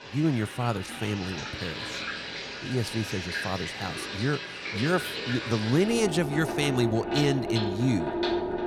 You and your father's family will perish. The ESV says your father's house. Your your the lineage of your family will end in you